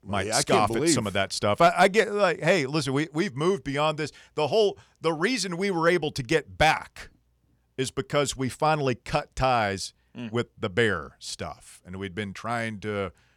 might yeah, scoff at some of that stuff. I, I get like, hey, listen, we we've moved beyond this. The whole the reason we were able to get back. Is because we finally cut ties mm. with the bear stuff. And we'd been trying to